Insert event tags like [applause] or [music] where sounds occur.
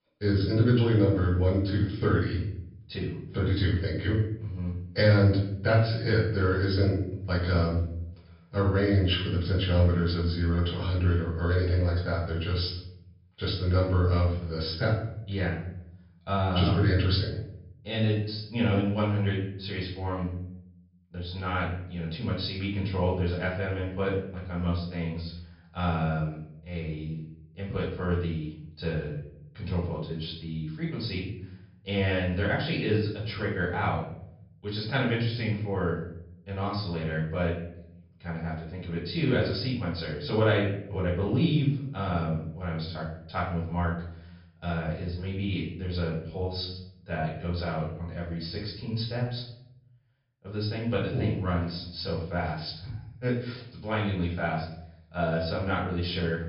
is individually numbered one to 32. 32. Thank you. Mm-hmm. And that's it. there isn't like a, a range for the potentiometers of zero to 100 or, or anything like that. They're just just the number of the step yeah, uh, which is pretty interesting and it's you know in 100 series form, there's not you know too much CB control. there's an FM input like on most things, um, a input for the to control voltage, the frequency, and there actually is a trigger out which is kind of interesting for an oscillator but you kind of have to think of it too as a sequencer so what i, what I believe um, when i was talk, talking with mark uh, is maybe there's a pulse that goes out on every 16 steps of this thing but the cool. thing runs so fast [laughs] it's blindingly fast uh, so i'm not really sure